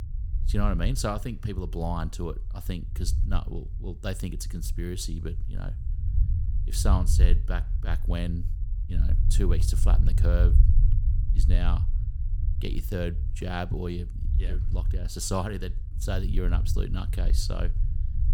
Do you know what I mean? So I think people are blind to it. I think because no, well, well, they think it's a conspiracy, but you know, if someone said back back when, you know, two weeks to flatten the curve. Is now get your third jab or you're yeah. locked out of society? That say that you're an absolute nutcase. So